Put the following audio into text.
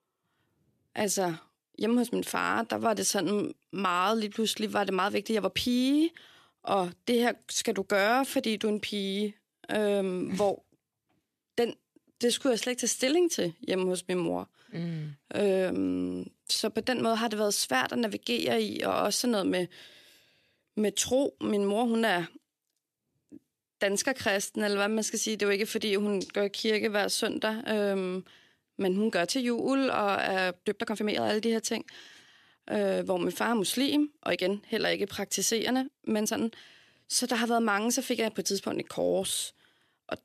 Altså, Hjemme hos min far, der var det sådan meget, lige pludselig var det meget vigtigt, at jeg var pige, og det her skal du gøre, fordi du er en pige. Øhm, hvor den, det skulle jeg slet ikke tage stilling til hjemme hos min mor. Mm. Øhm, så på den måde har det været svært at navigere i, og også sådan noget med, med tro. Min mor, hun er danskerkristen, eller hvad man skal sige. Det er jo ikke, fordi hun går kirke hver søndag. Øhm, men hun gør til jul, og er dybt og konfirmeret, og alle de her ting. Øh, hvor min far er muslim Og igen, heller ikke praktiserende Men sådan Så der har været mange, så fik jeg på et tidspunkt et kors Og